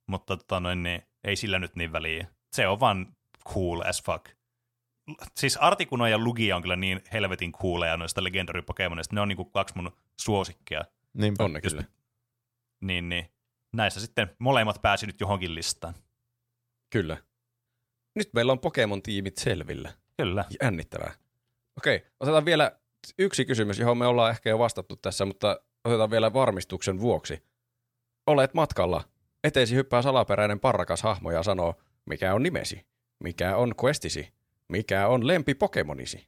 mutta tota, noin, ei sillä nyt niin väliä se on vaan cool as fuck siis Artikuno ja Lugia on kyllä niin helvetin coolia noista legendary pokemonista ne on niinku kaks mun suosikkia niin, onneksi onne niin niin näissä sitten molemmat pääsivät nyt johonkin listaan Kyllä. Nyt meillä on Pokemon-tiimit selville. Kyllä. Jännittävää. Okei, otetaan vielä yksi kysymys, johon me ollaan ehkä jo vastattu tässä, mutta otetaan vielä varmistuksen vuoksi. Olet matkalla. Eteesi hyppää salaperäinen parrakas hahmo ja sanoo, mikä on nimesi? Mikä on questisi? Mikä on lempi Pokemonisi?